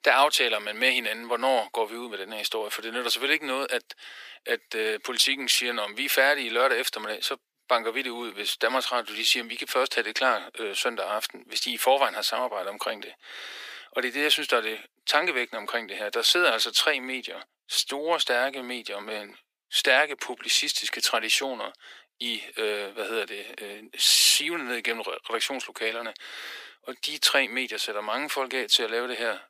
der aftaler man med hinanden, hvornår går vi ud med den her historie, for det nytter selvfølgelig ikke noget, at, at øh, politikken siger, om vi er færdige lørdag eftermiddag, så banker vi det ud, hvis Danmarks Radio siger, at vi kan først have det klar øh, søndag aften, hvis de i forvejen har samarbejdet omkring det. Og det er det, jeg synes, der er det tankevækkende omkring det her. Der sidder altså tre medier, store, stærke medier med en stærke publicistiske traditioner, i øh, hvad hedder det? Øh, Sivene ned gennem redaktionslokalerne. Og de tre medier sætter mange folk af til at lave det her,